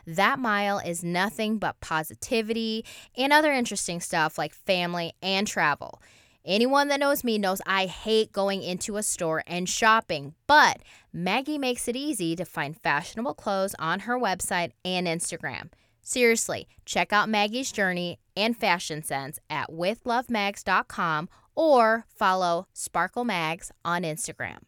that mile is nothing but positivity and other interesting stuff like family and travel. Anyone that knows me knows I hate going into a store and shopping, but Maggie makes it easy to find fashionable clothes on her website and Instagram seriously check out maggie's journey and fashion sense at withlovemags.com or follow sparkle mags on instagram